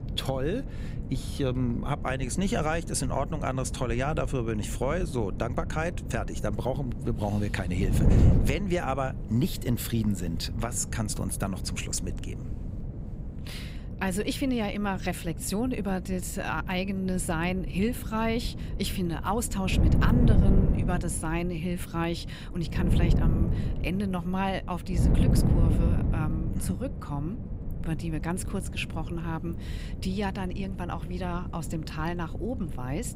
Toll, ich ähm, habe einiges nicht erreicht, ist in Ordnung, anderes tolle Jahr, dafür bin ich froh. So, Dankbarkeit, fertig, dann brauchen wir brauchen wir keine Hilfe. Wenn wir aber nicht in Frieden sind, was kannst du uns dann noch zum Schluss mitgeben? Also ich finde ja immer Reflexion über das eigene Sein hilfreich. Ich finde Austausch mit anderen über das Sein hilfreich. Und ich kann vielleicht am Ende nochmal auf diese Glückskurve ähm, mhm. zurückkommen über die wir ganz kurz gesprochen haben, die ja dann irgendwann auch wieder aus dem Tal nach oben